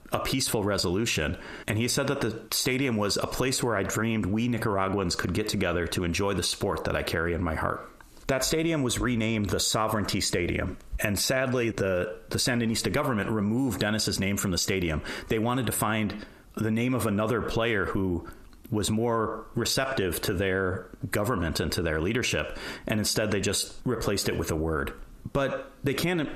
a peaceful resolution and he said that the stadium was a place where i dreamed we nicaraguans could get together to enjoy the sport that i carry in my heart that stadium was renamed the sovereignty stadium and sadly the the sandinista government removed dennis's name from the stadium they wanted to find the name of another player who was more Receptive to their government and to their leadership, and instead they just replaced it with a word. But they can't